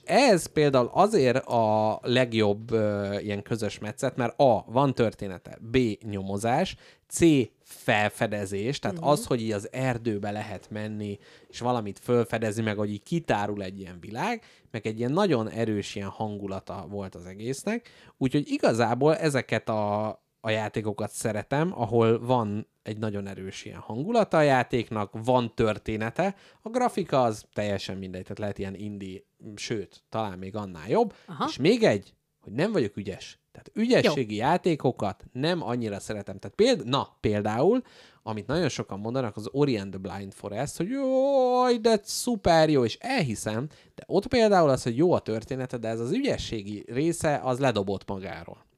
ez például azért a legjobb uh, ilyen közös meccet, mert A. Van története, B. Nyomozás, C felfedezés, tehát mm-hmm. az, hogy így az erdőbe lehet menni, és valamit felfedezni meg hogy így kitárul egy ilyen világ, meg egy ilyen nagyon erős ilyen hangulata volt az egésznek, úgyhogy igazából ezeket a, a játékokat szeretem, ahol van egy nagyon erős ilyen hangulata a játéknak, van története, a grafika az teljesen mindegy, tehát lehet ilyen indie, sőt, talán még annál jobb, Aha. és még egy, hogy nem vagyok ügyes tehát ügyességi jó. játékokat nem annyira szeretem. Tehát például, na például, amit nagyon sokan mondanak az Orient the Blind Forest, hogy jó, de szuper jó, és elhiszem, de ott például az, hogy jó a története, de ez az ügyességi része az ledobott magáról.